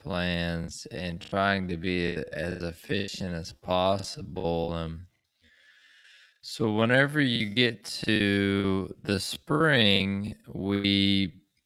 and trying to be as efficient as possible. And so whenever you get to the spring, we